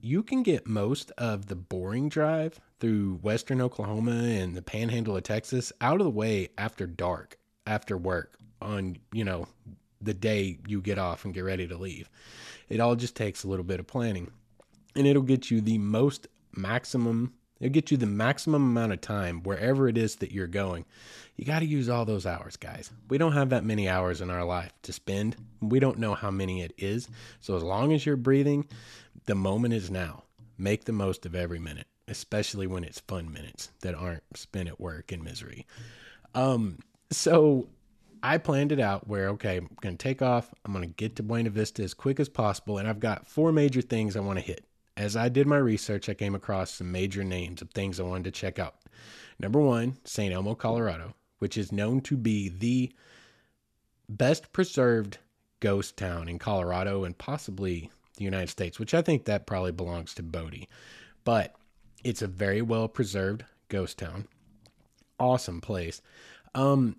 You can get most of the boring drive through Western Oklahoma and the panhandle of Texas out of the way after dark, after work, on, you know, the day you get off and get ready to leave. It all just takes a little bit of planning. And it'll get you the most maximum it'll get you the maximum amount of time wherever it is that you're going you got to use all those hours guys we don't have that many hours in our life to spend we don't know how many it is so as long as you're breathing the moment is now make the most of every minute especially when it's fun minutes that aren't spent at work in misery um so i planned it out where okay i'm gonna take off i'm gonna get to buena vista as quick as possible and i've got four major things i want to hit as I did my research, I came across some major names of things I wanted to check out. Number one, St. Elmo, Colorado, which is known to be the best preserved ghost town in Colorado and possibly the United States, which I think that probably belongs to Bodie. But it's a very well preserved ghost town. Awesome place. Um,